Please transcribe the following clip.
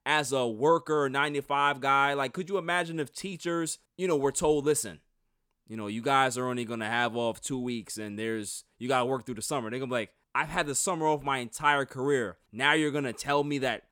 as a worker 95 guy, like could you imagine if teachers, you know, were told, listen, you know, you guys are only gonna have off two weeks and there's you gotta work through the summer. They're gonna be like, I've had the summer off my entire career. Now you're gonna tell me that